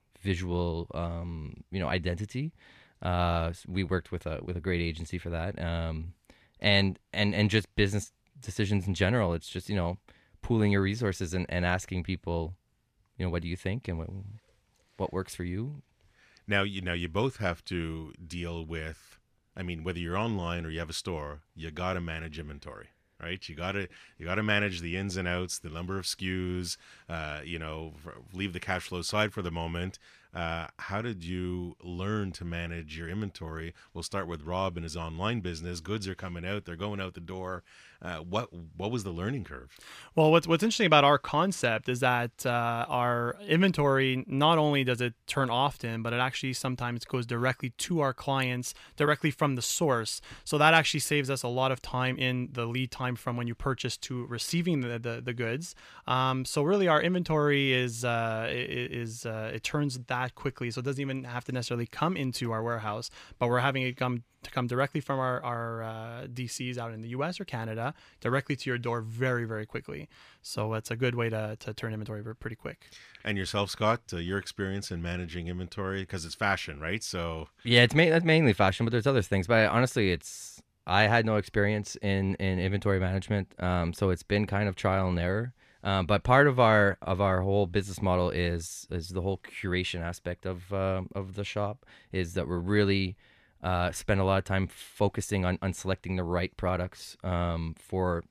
visual um, you know identity. Uh, so we worked with a with a great agency for that. Um and, and and just business decisions in general. It's just, you know, pooling your resources and, and asking people, you know, what do you think and what what works for you. Now you now you both have to deal with I mean, whether you're online or you have a store, you gotta manage inventory, right? You gotta you gotta manage the ins and outs, the number of SKUs, uh, you know, leave the cash flow aside for the moment. Uh, how did you learn to manage your inventory we'll start with rob and his online business goods are coming out they're going out the door uh, what what was the learning curve well what's, what's interesting about our concept is that uh, our inventory not only does it turn often but it actually sometimes goes directly to our clients directly from the source so that actually saves us a lot of time in the lead time from when you purchase to receiving the, the, the goods um, so really our inventory is uh, is uh, it turns that Quickly, so it doesn't even have to necessarily come into our warehouse, but we're having it come to come directly from our our uh, DCs out in the U.S. or Canada directly to your door very very quickly. So it's a good way to to turn inventory pretty quick. And yourself, Scott, uh, your experience in managing inventory because it's fashion, right? So yeah, it's, ma- it's mainly fashion, but there's other things. But I, honestly, it's I had no experience in in inventory management, Um, so it's been kind of trial and error. Um, but part of our of our whole business model is is the whole curation aspect of uh, of the shop is that we're really uh, spend a lot of time focusing on on selecting the right products um, for